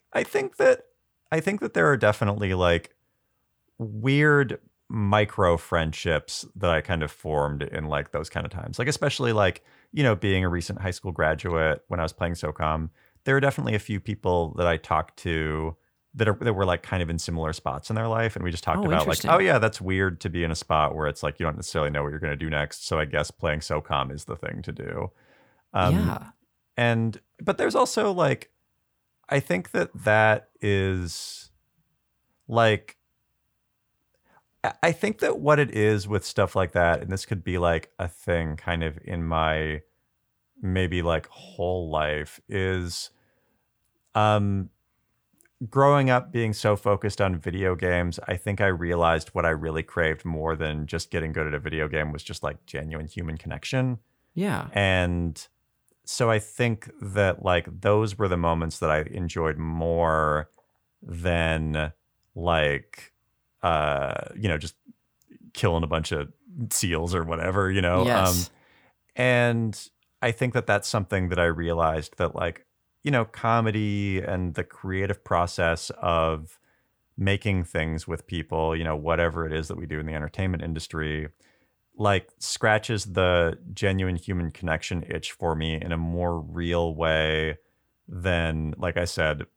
I think that I think that there are definitely like weird micro friendships that I kind of formed in like those kind of times like especially like you know being a recent high school graduate when I was playing socom there are definitely a few people that I talked to that are that were like kind of in similar spots in their life and we just talked oh, about like oh yeah that's weird to be in a spot where it's like you don't necessarily know what you're gonna do next so I guess playing socom is the thing to do um, yeah. and but there's also like I think that that is like, I think that what it is with stuff like that, and this could be like a thing kind of in my maybe like whole life, is, um, growing up being so focused on video games, I think I realized what I really craved more than just getting good at a video game was just like genuine human connection. Yeah. and so I think that like, those were the moments that I enjoyed more than like, uh, you know, just killing a bunch of seals or whatever, you know. Yes. Um, and I think that that's something that I realized that, like, you know, comedy and the creative process of making things with people, you know, whatever it is that we do in the entertainment industry, like, scratches the genuine human connection itch for me in a more real way than, like I said,